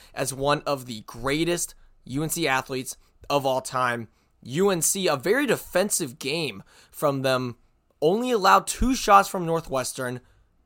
as one of the greatest UNC athletes of all time. UNC, a very defensive game from them. Only allowed two shots from Northwestern,